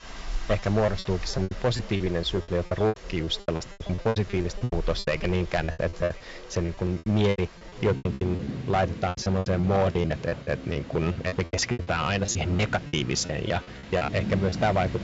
ehkä muodostuukin semmoinen positiivinen sykli, joka ruokkii just sellaista niin kun, positiivista muutosta, eikä niinkään, että, että se, se niin kun mieli jotenkin laitetaan semmoiseen moodiin, että, että, että, niin kun, että me keskitytään aina siihen negatiiviseen ja, ja ehkä myös tämä